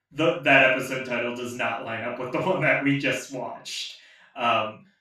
the, that episode title does not line up with the one that we just watched um